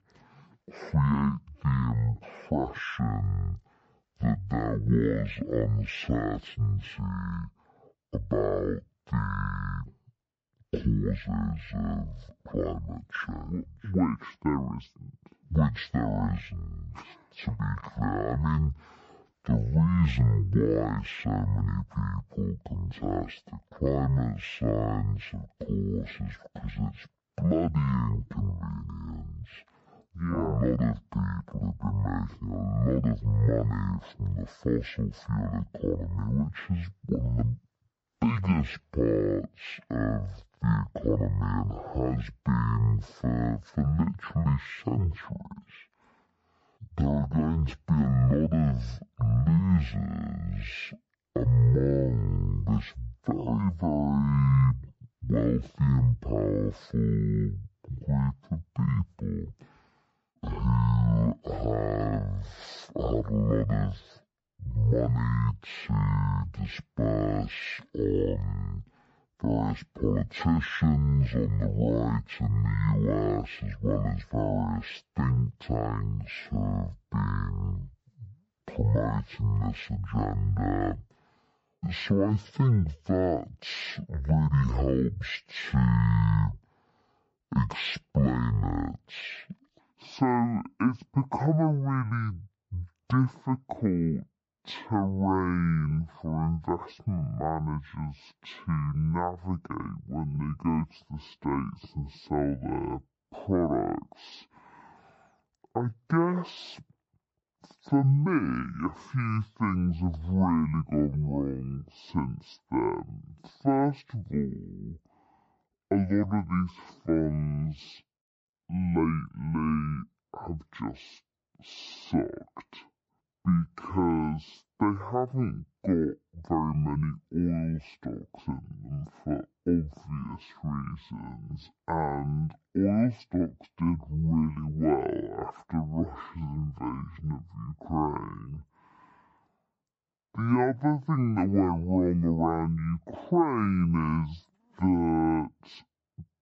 create the impression that there was uncertainty about the. Causes of climate change. Which there isn't. Which there isn't, to be clear. I mean, the reason why so many people contest the climate science, of course, is because it's bloody inconvenience. Yeah. A lot of people have been making a lot of money from the fossil fuel economy, which is one of the biggest parts of the economy and has been for, for literally centuries. There are going to be a lot of losers among this very, very wealthy and powerful group of people who have had a lot of. Money to disperse on various politicians on the right in the US, as well as various think tanks who have been promoting this agenda. So I think that really helps to explain it. So it's become a really difficult terrain for investment managers to navigate when they go to the States and sell their products. I guess for me, a few things have really gone wrong since then. First of all, a lot of these funds lately have just sucked. Because they haven't got very many oil stocks in them for obvious reasons. And oil stocks did really well after Russia's invasion of Ukraine. The other thing that went wrong around Ukraine is that